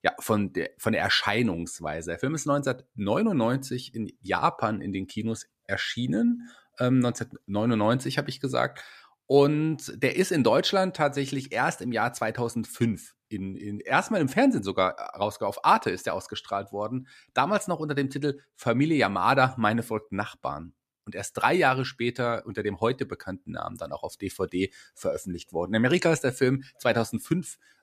ja, von der, von der Erscheinungsweise. Der Film ist 1999 in Japan in den Kinos erschienen. Ähm, 1999 habe ich gesagt. Und der ist in Deutschland tatsächlich erst im Jahr 2005. In, in, erstmal im Fernsehen sogar rausgekommen. auf Arte ist er ausgestrahlt worden damals noch unter dem Titel Familie Yamada meine Volk Nachbarn und erst drei Jahre später unter dem heute bekannten Namen dann auch auf DVD veröffentlicht worden In Amerika ist der Film 2005